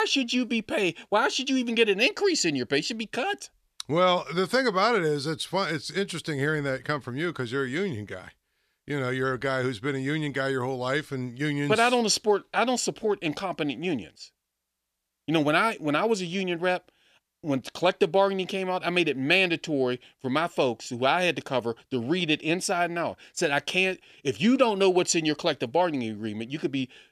should you be paid? Why should you even get an increase in your pay? You should be cut. Well, the thing about it is it's fun, it's interesting hearing that come from you cuz you're a union guy. You know, you're a guy who's been a union guy your whole life, and unions. But I don't support. I don't support incompetent unions. You know, when I when I was a union rep, when the collective bargaining came out, I made it mandatory for my folks who I had to cover to read it inside and out. Said I can't if you don't know what's in your collective bargaining agreement, you could be